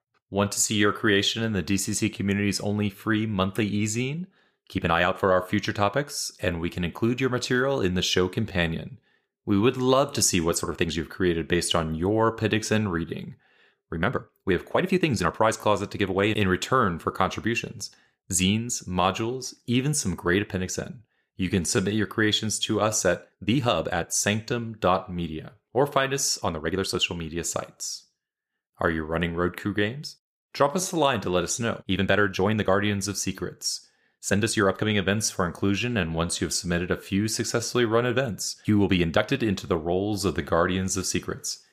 Want to see your creation in the DCC community's only free monthly e-zine? Keep an eye out for our future topics and we can include your material in the show companion. We would love to see what sort of things you've created based on your and reading. Remember, we have quite a few things in our prize closet to give away in return for contributions zines modules even some great appendix n you can submit your creations to us at the hub at sanctum.media or find us on the regular social media sites are you running road crew games drop us a line to let us know even better join the guardians of secrets send us your upcoming events for inclusion and once you have submitted a few successfully run events you will be inducted into the roles of the guardians of secrets